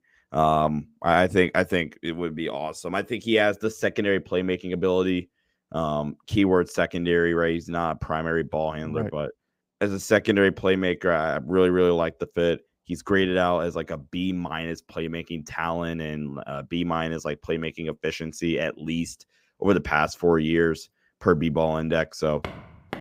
Um, I think I think it would be awesome. I think he has the secondary playmaking ability. Um, keyword secondary, right? He's not a primary ball handler, right. but as a secondary playmaker, I really, really like the fit. He's graded out as like a B minus playmaking talent and a B minus like playmaking efficiency at least over the past four years per B ball index. So,